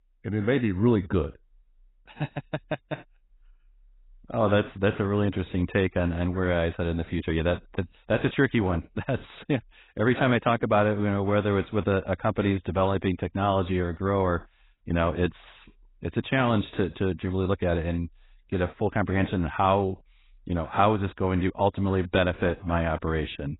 And it may be really good. oh, that's that's a really interesting take on and where I said in the future. Yeah, that, that that's a tricky one. That's yeah. Every time I talk about it, you know, whether it's with a, a company who's developing technology or a grower, you know, it's it's a challenge to to, to really look at it and get a full comprehension of how, you know, how is this going to ultimately benefit my operation?